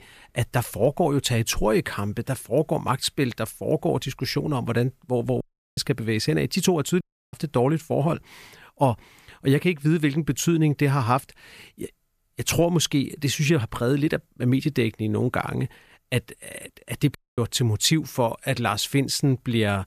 at der foregår jo territoriekampe, der foregår magtspil, der foregår diskussioner om, hvordan, hvor, hvor tingene skal bevæges henad. De to har tydeligvis haft et dårligt forhold, og, og jeg kan ikke vide, hvilken betydning det har haft. Jeg, jeg tror måske, det synes jeg har præget lidt af mediedækningen nogle gange. At, at, at det bliver gjort til motiv for, at Lars Finsen bliver,